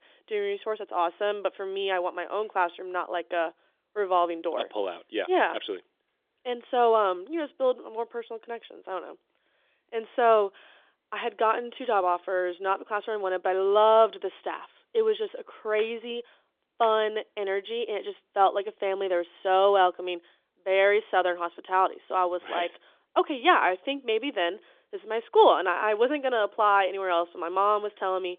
doing resource, that's awesome. But for me, I want my own classroom, not like a revolving door. A out. yeah, yeah, absolutely. And so, um, you know, just build more personal connections. I don't know. And so, I had gotten two job offers, not the classroom I wanted, but I loved the staff. It was just a crazy. Fun energy, and it just felt like a family. They was so welcoming, very southern hospitality. So I was right. like, okay, yeah, I think maybe then this is my school. And I, I wasn't going to apply anywhere else, but my mom was telling me